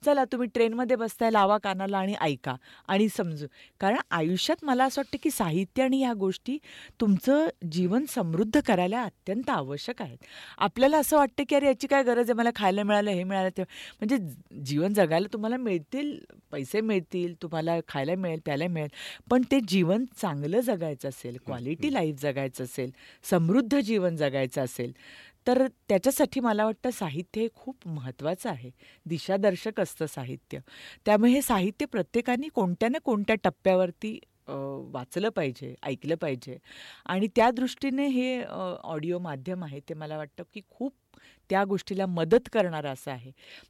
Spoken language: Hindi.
चला तुम्ही ट्रेनमध्ये बसताय लावा कानाला आणि ऐका आणि समजू कारण आयुष्यात मला असं वाटतं की साहित्य आणि ह्या गोष्टी तुमचं जीवन समृद्ध करायला अत्यंत आवश्यक आहेत आपल्याला असं वाटतं की अरे याची काय गरज आहे मला खायला मिळालं हे मिळालं ते म्हणजे जीवन जगायला तुम्हाला मिळतील पैसे मिळतील तुम्हाला खायला मिळेल प्यायला मिळेल पण ते जीवन चांगलं जगायचं असेल क्वालिटी लाईफ जगायचं असेल समृद्ध जीवन जगायचं असेल तर त्याच्यासाठी मला वाटतं साहित्य हे खूप महत्त्वाचं आहे दिशादर्शक असतं साहित्य त्यामुळे हे साहित्य प्रत्येकाने कोणत्या ना कोणत्या टप्प्यावरती वाचलं पाहिजे ऐकलं पाहिजे आणि त्या दृष्टीने हे ऑडिओ माध्यम मा आहे ते मला वाटतं की खूप त्या गोष्टीला मदत करणारं असं आहे